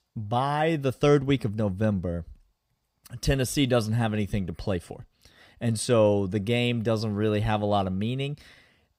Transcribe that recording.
by the third week of November, Tennessee doesn't have anything to play for. And so the game doesn't really have a lot of meaning.